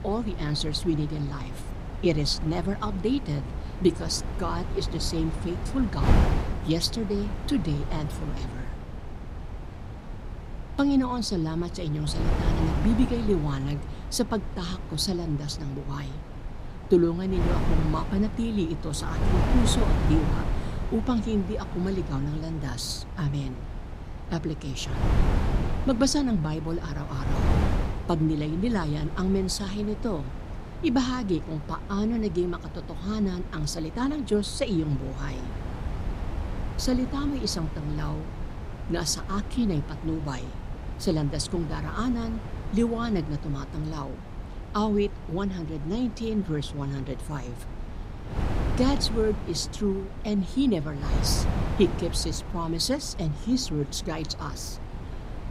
all the answers we need in life. It is never outdated because God is the same faithful God yesterday, today, and forever. Panginoon, salamat sa inyong salita na nagbibigay liwanag sa pagtahak ko sa landas ng buhay. Tulungan ninyo akong mapanatili ito sa aking puso at diwa upang hindi ako maligaw ng landas. Amen. Application Magbasa ng Bible araw-araw. Pagnilay-nilayan ang mensahe nito. Ibahagi kung paano naging makatotohanan ang salita ng Diyos sa iyong buhay. Salita mo'y isang tanglaw na sa akin ay patnubay. Sa landas kong daraanan, liwanag na tumatanglaw. Awit 119 verse 105 God's word is true and He never lies. He keeps His promises and His words guides us.